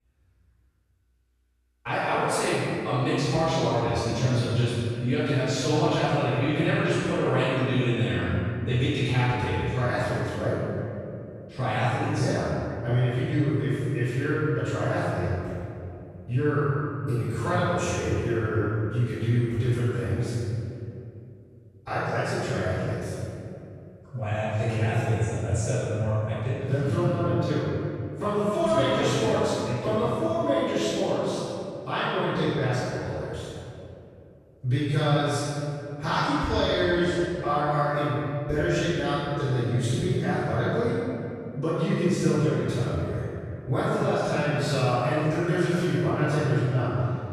I, I would say a mixed martial artist in terms of just you have to have so much athletic. You can never just put a random dude in there. They'd get decapitated. Triathletes, right? Triathletes? Yeah. I mean, if you do if if you're a triathlete, you're in incredible shape. You're you can do different things. I'd I'd say triathletes. Why not the athletes then? That's seven more activities. Then mm-hmm. throw them in too. From the four That's major point, sports. Thank from you. the four major sports. I am going to take basketball players because hockey players are, are in better shape now than they used to be athletically, but you can still drink a ton of beer. When's the last time you saw, and there, there's a few, I'm not saying there's none,